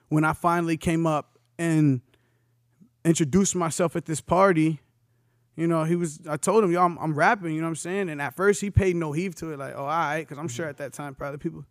when I finally came up and introduced myself at this party, you know, he was, I told him, yo, I'm, I'm rapping. You know what I'm saying? And at first he paid no heave to it. Like, oh, all right. Cause I'm sure at that time, probably people